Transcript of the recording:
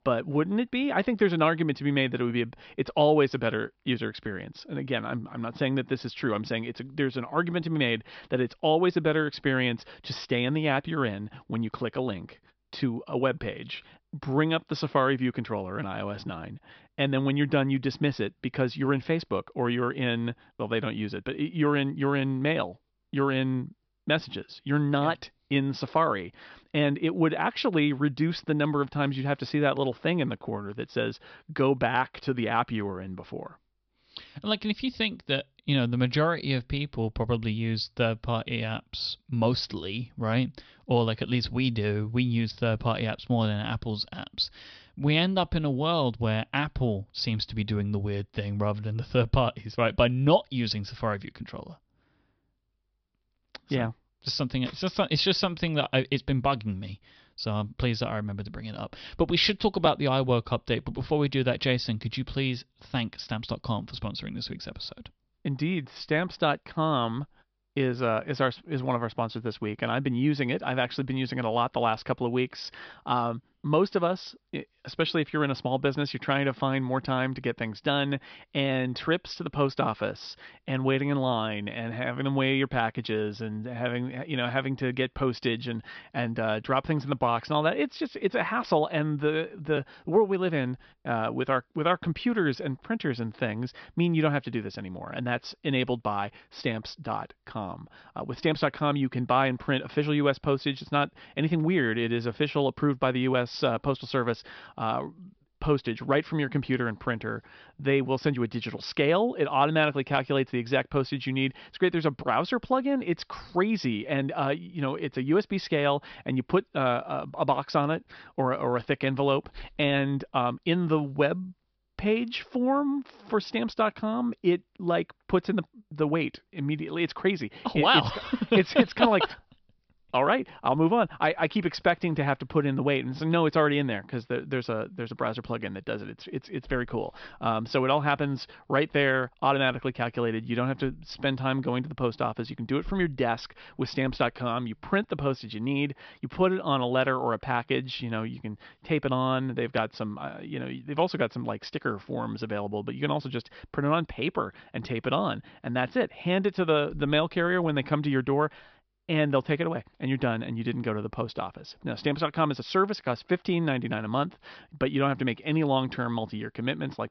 but wouldn't it be i think there's an argument to be made that it would be a, it's always a better user experience and again i'm i'm not saying that this is true i'm saying it's a, there's an argument to be made that it's always a better experience to stay in the app you're in when you click a link to a web page bring up the safari view controller in ios 9 and then when you're done you dismiss it because you're in facebook or you're in well they don't use it but you're in you're in mail you're in messages you're not in safari and it would actually reduce the number of times you'd have to see that little thing in the corner that says go back to the app you were in before and like and if you think that you know the majority of people probably use third party apps mostly right or like at least we do we use third party apps more than apple's apps we end up in a world where apple seems to be doing the weird thing rather than the third parties right by not using safari view controller so yeah, just something it's just it's just something that I, it's been bugging me. So I'm pleased that I remember to bring it up. But we should talk about the iWork update, but before we do that, Jason, could you please thank stamps.com for sponsoring this week's episode? Indeed, stamps.com is a uh, is our is one of our sponsors this week and I've been using it. I've actually been using it a lot the last couple of weeks. Um most of us, especially if you're in a small business you're trying to find more time to get things done and trips to the post office and waiting in line and having them weigh your packages and having you know having to get postage and and uh, drop things in the box and all that it's just it's a hassle and the the world we live in uh, with our with our computers and printers and things mean you don't have to do this anymore and that's enabled by stamps.com uh, with stamps.com you can buy and print official us postage it's not anything weird it is official approved by the us uh, postal service uh, postage right from your computer and printer. They will send you a digital scale. It automatically calculates the exact postage you need. It's great. There's a browser plugin. It's crazy. And, uh, you know, it's a USB scale, and you put uh, a, a box on it or, or a thick envelope. And um, in the web page form for stamps.com, it like puts in the, the weight immediately. It's crazy. Oh, wow. It, it's it's, it's, it's kind of like. All right, I'll move on. I, I keep expecting to have to put in the weight and so, no, it's already in there because there, there's a there's a browser plugin that does it. It's it's it's very cool. Um, so it all happens right there, automatically calculated. You don't have to spend time going to the post office. You can do it from your desk with stamps.com. You print the postage you need, you put it on a letter or a package, you know, you can tape it on. They've got some uh, you know, they've also got some like sticker forms available, but you can also just print it on paper and tape it on, and that's it. Hand it to the, the mail carrier when they come to your door. And they'll take it away and you're done and you didn't go to the post office. Now, stamps.com is a service. It costs $15.99 a month, but you don't have to make any long term, multi year commitments